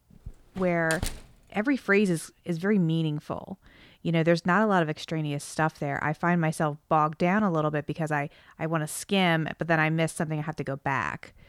where every phrase is is very meaningful, you know, there's not a lot of extraneous stuff there. I find myself bogged down a little bit because I I want to skim, but then I miss something. I have to go back,